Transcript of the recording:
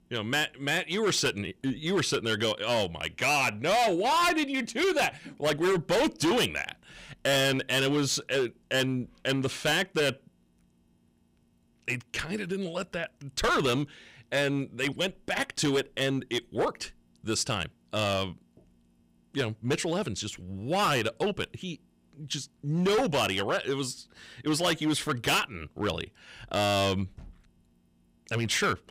you know matt matt you were sitting you were sitting there going oh my god no why did you do that like we were both doing that and and it was and and the fact that it kind of didn't let that deter them, and they went back to it, and it worked this time. Uh, you know, Mitchell Evans just wide open. He just nobody. It was it was like he was forgotten. Really, um, I mean, sure,